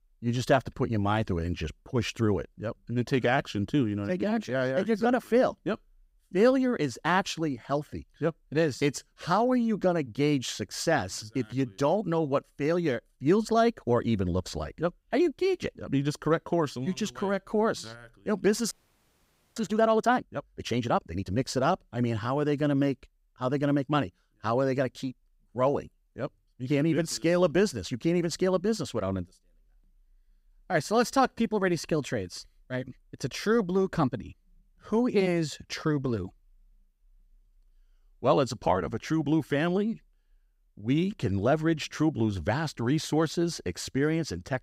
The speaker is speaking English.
You just have to put your mind to it and just push through it. Yep. And then take action too. You know, take gotcha. action. And you're gonna fail. Yep. Failure is actually healthy. Yep, it is. It's how are you going to gauge success exactly. if you don't know what failure feels like or even looks like? Yep, how you gauge it? Yep. You just correct course. Along you just the way. correct course. Exactly. You know, businesses do that all the time. Yep, they change it up. They need to mix it up. I mean, how are they going to make? How are they going to make money? How are they going to keep growing? Yep, you, you can't even scale up. a business. You can't even scale a business without understanding that. All right, so let's talk people ready skill trades. Right, it's a true blue company. Who is True Blue? Well, as a part of a True Blue family, we can leverage True Blue's vast resources, experience and